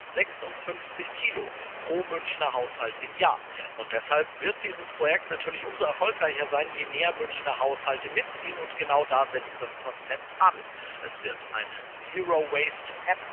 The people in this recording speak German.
56 Kilo pro Münchner Haushalt im Jahr. Und deshalb wird dieses Projekt natürlich umso erfolgreicher sein, je mehr Münchner Haushalte mitziehen. Und genau da setzt das Konzept an. Es wird eine Zero Waste-App